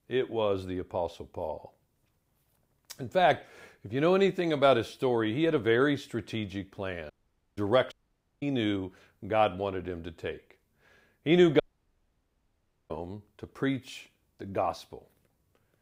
it was the apostle paul in fact if you know anything about his story he had a very strategic plan direction knew god wanted him to take he knew god rome to preach the gospel